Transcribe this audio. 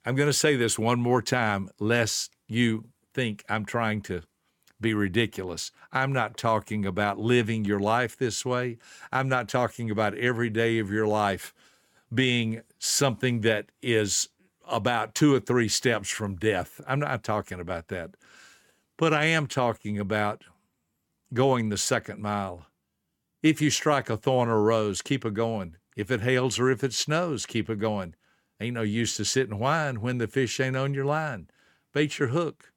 I'm going to say this one more time, lest you think I'm trying to be ridiculous. I'm not talking about living your life this way. I'm not talking about every day of your life being something that is about two or three steps from death. I'm not talking about that. But I am talking about going the second mile. If you strike a thorn or a rose, keep it going. If it hails or if it snows, keep it going. Ain't no use to sit and whine when the fish ain't on your line. Bait your hook